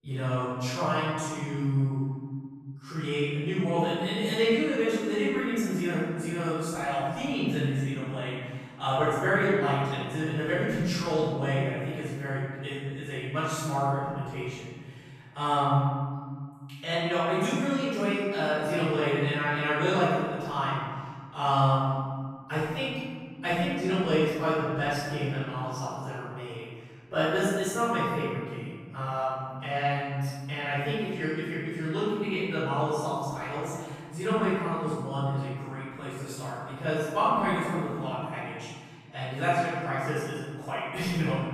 you know trying to create a new world and, and and they do eventually they do bring in some xeno xeno style themes into Xenoblade, blade uh but it's very light and it's a, in a very controlled way that i think is very is, is a much smarter implementation um and you know i do really enjoy uh xeno blade and i and i really liked it at the time um i think i think xeno blade is probably the best game that malasov has ever made but it does, it's not my favorite game, um, and and I think if you're if you're if you're looking to get into the model of Soft's titles, Xenoblade Chronicles One is a great place to start because Bandai Namco comes with a lot of baggage, and Disaster of Crisis isn't quite you know